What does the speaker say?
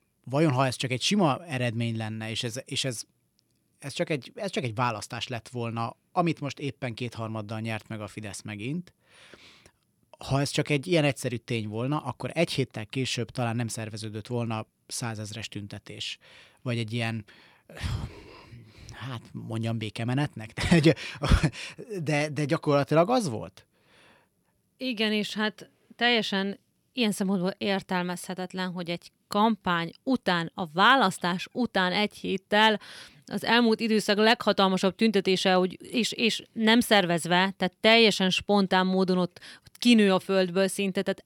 vajon ha ez csak egy sima eredmény lenne, és ez, és ez, ez, csak egy, ez, csak, egy, választás lett volna, amit most éppen kétharmaddal nyert meg a Fidesz megint, ha ez csak egy ilyen egyszerű tény volna, akkor egy héttel később talán nem szerveződött volna százezres tüntetés. Vagy egy ilyen, hát mondjam békemenetnek, de, de, de gyakorlatilag az volt? Igen, és hát teljesen ilyen szempontból értelmezhetetlen, hogy egy kampány után, a választás után egy héttel az elmúlt időszak leghatalmasabb tüntetése, hogy, és, és, nem szervezve, tehát teljesen spontán módon ott, ott kinő a földből szinte, tehát